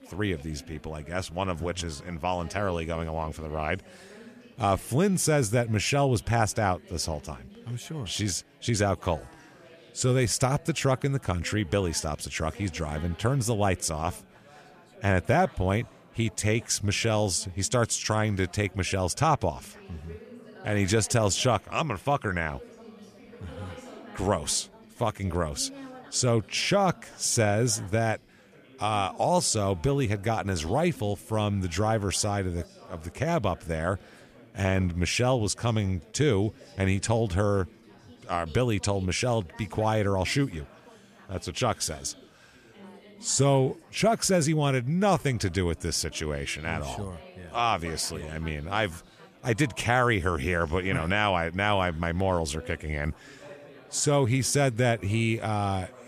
three of these people, I guess, one of oh. which is involuntarily going along for the ride. Uh, Flynn says that Michelle was passed out this whole time. I'm sure she's she's out cold. So they stop the truck in the country. Billy stops the truck. He's driving, turns the lights off, and at that point, he takes Michelle's. He starts trying to take Michelle's top off, mm-hmm. and he just tells Chuck, "I'm gonna fuck her now." Uh-huh. Gross, fucking gross. So Chuck says that uh, also. Billy had gotten his rifle from the driver's side of the of the cab up there, and Michelle was coming too, and he told her. Uh, Billy told Michelle, "Be quiet or I'll shoot you." That's what Chuck says. So Chuck says he wanted nothing to do with this situation at I'm all. Sure. Yeah. Obviously, yeah. I mean, I've I did carry her here, but you know, right. now I now I my morals are kicking in. So he said that he